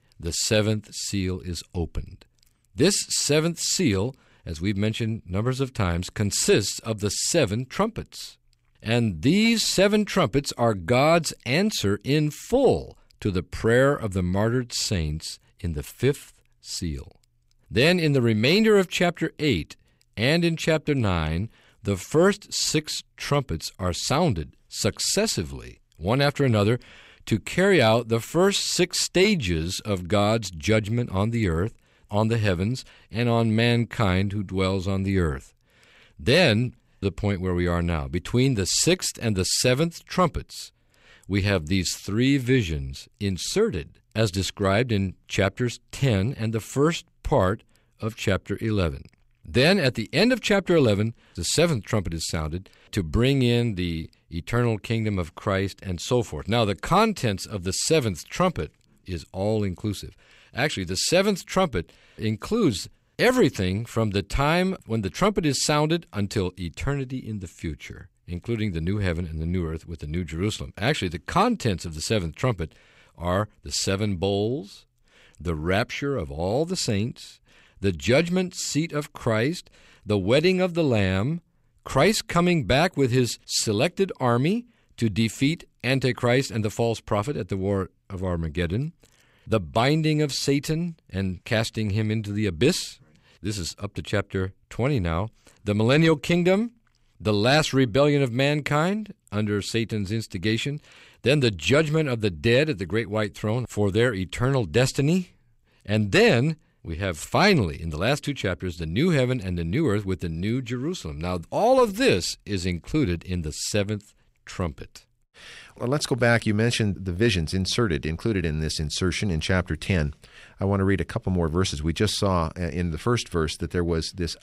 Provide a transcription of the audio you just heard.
the seventh seal is opened. This seventh seal as we've mentioned numbers of times, consists of the seven trumpets. And these seven trumpets are God's answer in full to the prayer of the martyred saints in the fifth seal. Then, in the remainder of chapter 8 and in chapter 9, the first six trumpets are sounded successively, one after another, to carry out the first six stages of God's judgment on the earth. On the heavens and on mankind who dwells on the earth. Then, the point where we are now, between the sixth and the seventh trumpets, we have these three visions inserted as described in chapters 10 and the first part of chapter 11. Then, at the end of chapter 11, the seventh trumpet is sounded to bring in the eternal kingdom of Christ and so forth. Now, the contents of the seventh trumpet. Is all inclusive. Actually, the seventh trumpet includes everything from the time when the trumpet is sounded until eternity in the future, including the new heaven and the new earth with the new Jerusalem. Actually, the contents of the seventh trumpet are the seven bowls, the rapture of all the saints, the judgment seat of Christ, the wedding of the Lamb, Christ coming back with his selected army. To defeat Antichrist and the false prophet at the War of Armageddon, the binding of Satan and casting him into the abyss. This is up to chapter 20 now. The millennial kingdom, the last rebellion of mankind under Satan's instigation, then the judgment of the dead at the great white throne for their eternal destiny. And then we have finally, in the last two chapters, the new heaven and the new earth with the new Jerusalem. Now, all of this is included in the seventh chapter trumpet. Well, let's go back. You mentioned the visions inserted included in this insertion in chapter 10. I want to read a couple more verses. We just saw in the first verse that there was this